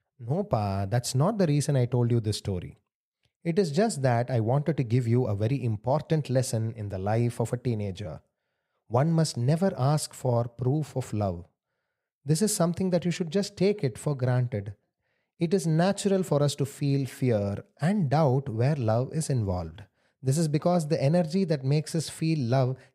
No, Pa, that's not the reason I told you this story. It is just that I wanted to give you a very important lesson in the life of a teenager. One must never ask for proof of love. This is something that you should just take it for granted. It is natural for us to feel fear and doubt where love is involved. This is because the energy that makes us feel love